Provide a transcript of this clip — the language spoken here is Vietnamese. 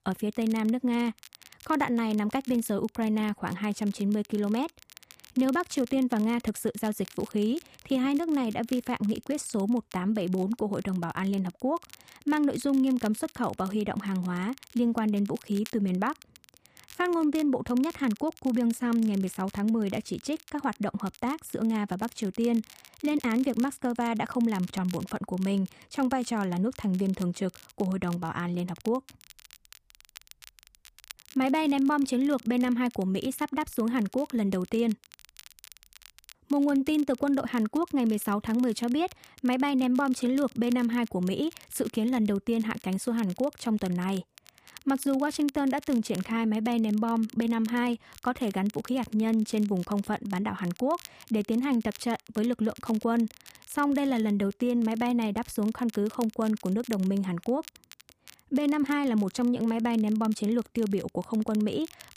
ở phía tây nam nước Nga. Kho đạn này nằm cách biên giới Ukraine khoảng 290 km. Nếu Bắc Triều Tiên và Nga thực sự giao dịch vũ khí, thì hai nước này đã vi phạm nghị quyết số 1874 của Hội đồng Bảo an Liên Hợp Quốc, mang nội dung nghiêm cấm xuất khẩu và huy động hàng hóa liên quan đến vũ khí từ miền Bắc. Phát ngôn viên Bộ Thống nhất Hàn Quốc Ku Byung-sam ngày 16 tháng 10 đã chỉ trích các hoạt động hợp tác giữa Nga và Bắc Triều Tiên, lên án việc Moscow đã không làm tròn bổn phận của mình trong vai trò là nước thành viên thường trực của Hội đồng Bảo an Liên Hợp Quốc. Máy bay ném bom chiến lược B-52 của Mỹ sắp đáp xuống Hàn Quốc lần đầu tiên Một nguồn tin từ quân đội Hàn Quốc ngày 16 tháng 10 cho biết máy bay ném bom chiến lược B-52 của Mỹ dự kiến lần đầu tiên hạ cánh xuống Hàn Quốc trong tuần này. Mặc dù Washington đã từng triển khai máy bay ném bom B52 có thể gắn vũ khí hạt nhân trên vùng không phận bán đảo Hàn Quốc để tiến hành tập trận với lực lượng không quân, song đây là lần đầu tiên máy bay này đáp xuống căn cứ không quân của nước đồng minh Hàn Quốc. B52 là một trong những máy bay ném bom chiến lược tiêu biểu của Không quân Mỹ